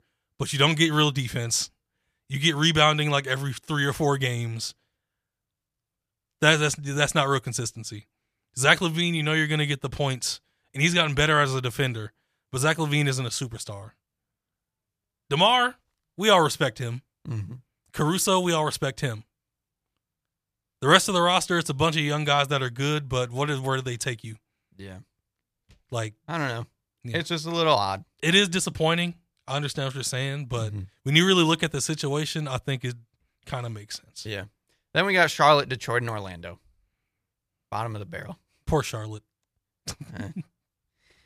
But you don't get real defense. You get rebounding like every three or four games. That, that's that's not real consistency. Zach Levine, you know you're going to get the points, and he's gotten better as a defender. But Zach Levine isn't a superstar. Demar, we all respect him. Mm-hmm. Caruso, we all respect him. The rest of the roster, it's a bunch of young guys that are good. But what is where do they take you? Yeah, like I don't know. Yeah. It's just a little odd. It is disappointing. I understand what you're saying, but mm-hmm. when you really look at the situation, I think it kind of makes sense. Yeah. Then we got Charlotte, Detroit, and Orlando. Bottom of the barrel. Poor Charlotte.